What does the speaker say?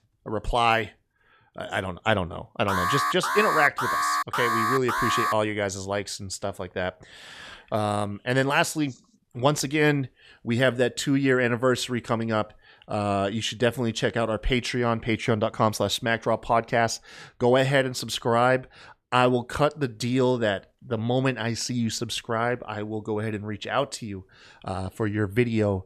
a reply. I don't, I don't know. I don't know. Just just interact with us, okay? We really appreciate all you guys' likes and stuff like that. Um, and then lastly, once again, we have that two year anniversary coming up. Uh, you should definitely check out our patreon patreon.com slash podcast go ahead and subscribe i will cut the deal that the moment i see you subscribe i will go ahead and reach out to you uh, for your video